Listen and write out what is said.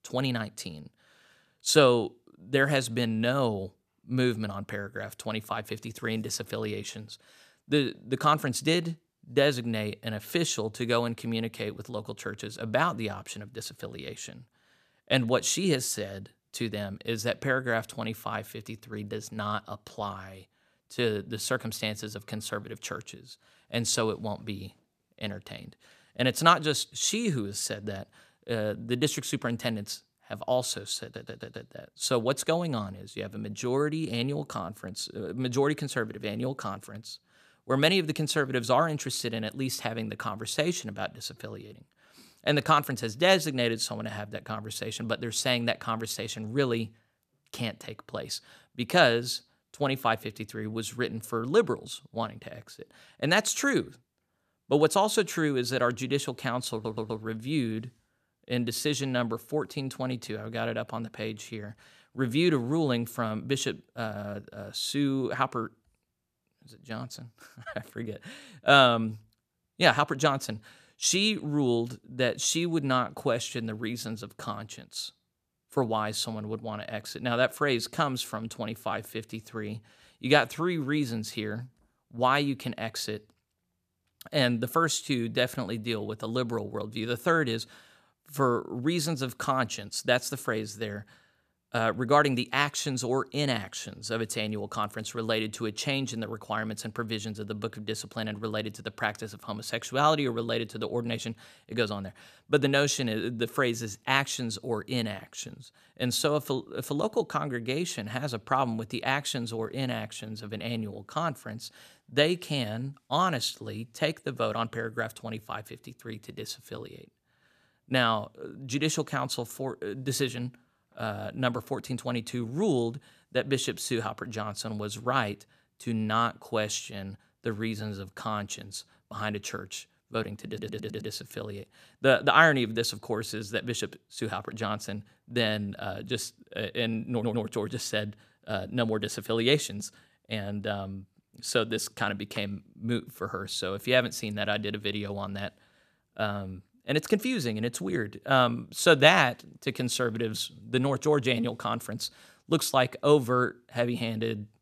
2019. So there has been no movement on paragraph 2553 and disaffiliations the the conference did designate an official to go and communicate with local churches about the option of disaffiliation and what she has said to them is that paragraph 2553 does not apply to the circumstances of conservative churches and so it won't be entertained and it's not just she who has said that uh, the district superintendent's have also said that. So what's going on is you have a majority annual conference, a majority conservative annual conference where many of the conservatives are interested in at least having the conversation about disaffiliating. And the conference has designated someone to have that conversation, but they're saying that conversation really can't take place because 2553 was written for liberals wanting to exit. And that's true. But what's also true is that our judicial council reviewed in decision number 1422, I've got it up on the page here. Reviewed a ruling from Bishop uh, uh, Sue Halpert, is it Johnson? I forget. Um, yeah, Halpert Johnson. She ruled that she would not question the reasons of conscience for why someone would want to exit. Now, that phrase comes from 2553. You got three reasons here why you can exit. And the first two definitely deal with a liberal worldview. The third is, for reasons of conscience, that's the phrase there, uh, regarding the actions or inactions of its annual conference related to a change in the requirements and provisions of the Book of Discipline and related to the practice of homosexuality or related to the ordination. It goes on there. But the notion, is, the phrase is actions or inactions. And so if a, if a local congregation has a problem with the actions or inactions of an annual conference, they can honestly take the vote on paragraph 2553 to disaffiliate. Now, Judicial Council for, uh, decision uh, number 1422 ruled that Bishop Sue Halpert Johnson was right to not question the reasons of conscience behind a church voting to disaffiliate. The, the irony of this, of course, is that Bishop Sue Halpert Johnson then uh, just in uh, North Georgia said uh, no more disaffiliations. And um, so this kind of became moot for her. So if you haven't seen that, I did a video on that. Um, and it's confusing and it's weird um, so that to conservatives the north georgia annual conference looks like overt heavy-handed